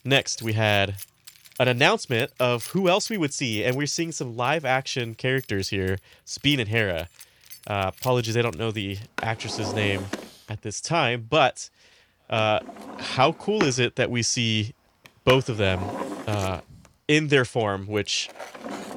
next, we had an announcement of who else we would see. And we're seeing some live action characters here Spine and Hera. Uh, apologies, I don't know the actress's name at this time. But uh, how cool is it that we see both of them? Uh, in their form, which